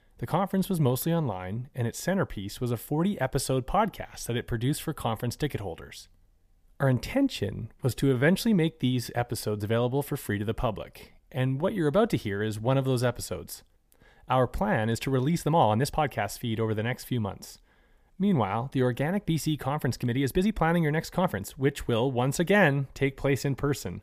The conference was mostly online, and its centerpiece was a 40 episode podcast that it produced for conference ticket holders. Our intention was to eventually make these episodes available for free to the public, and what you're about to hear is one of those episodes. Our plan is to release them all on this podcast feed over the next few months. Meanwhile, the Organic BC Conference Committee is busy planning your next conference, which will once again take place in person,